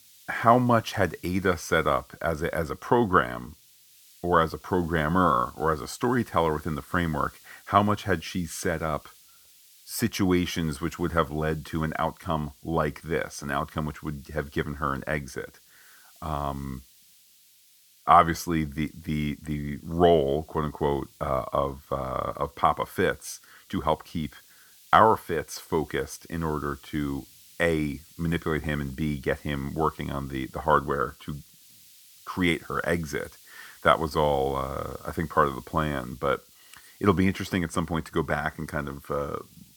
how much had Ada set up as a, as a program, or as a programmer, or as a storyteller within the framework. How much had she set up situations which would have led to an outcome like this, an outcome which would have given her an exit. Um, Obviously, the, the, the role, quote unquote, uh, of, uh, of Papa Fitz to help keep our fits focused in order to A, manipulate him, and B, get him working on the, the hardware to create her exit. That was all, uh, I think, part of the plan. But it'll be interesting at some point to go back and kind of uh,